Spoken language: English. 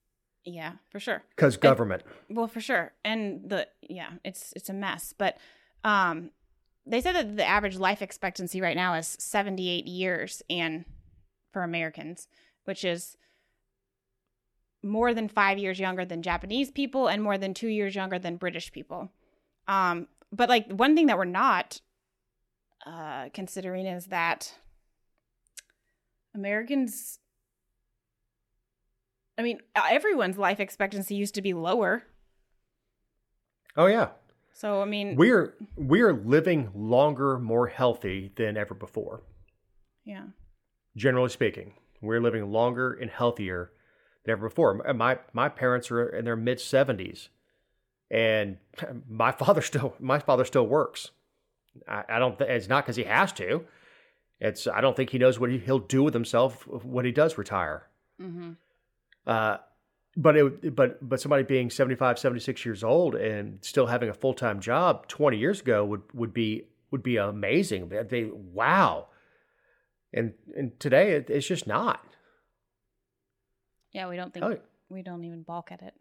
Yeah, for sure. Cuz government. It, well, for sure. And the yeah, it's it's a mess, but um they said that the average life expectancy right now is 78 years and for Americans, which is more than 5 years younger than Japanese people and more than 2 years younger than British people. Um but like one thing that we're not uh, considering is that Americans, I mean, everyone's life expectancy used to be lower. Oh yeah. So I mean, we're we're living longer, more healthy than ever before. Yeah. Generally speaking, we're living longer and healthier than ever before. My my parents are in their mid seventies, and my father still my father still works. I, I don't think it's not because he has to it's i don't think he knows what he, he'll do with himself when he does retire mm-hmm. uh, but it, but but somebody being 75 76 years old and still having a full-time job 20 years ago would would be would be amazing they wow and and today it, it's just not yeah we don't think oh. we don't even balk at it